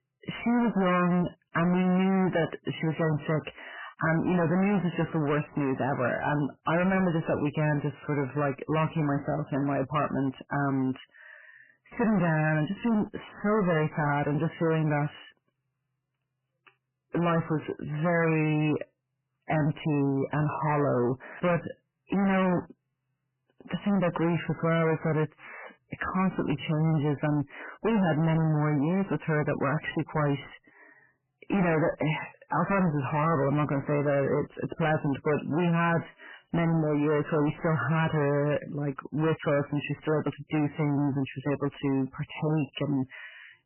she was young, and we knew that she was getting sick. And you know the news was just the worst news ever. And I remember just that weekend, just sort of like locking myself in my apartment and sitting down and just being so very sad, and just feeling that life was very empty and hollow. But you know, the thing about grief as well is that it's it constantly changes. And we had many more years with her that were actually quite, you know that. Alzheimer's is horrible. I'm not going to say that it's it's pleasant, but we had many more years where we still had her like with us and she was still able to do things and she was able to partake and